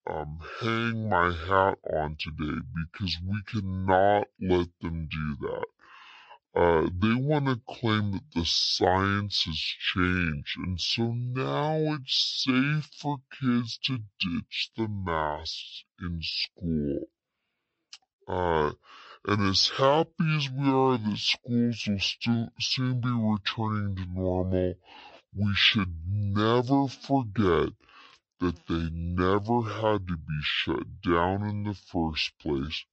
hang my hat on today because we cannot let them do that. Uh, They want to claim that the science has changed. And so now it's safe for kids to ditch the masks in school. Uh, and as happy as we are that schools will st- soon be returning to normal, we should never forget that they never had to be shut down in the first place.